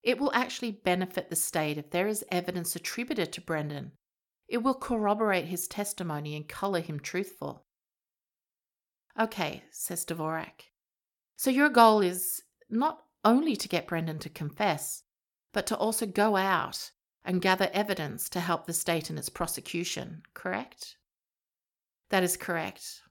It will actually benefit the state if there is evidence attributed to Brendan it will corroborate his testimony and colour him truthful okay says dvorak so your goal is not only to get brendan to confess but to also go out and gather evidence to help the state in its prosecution correct that is correct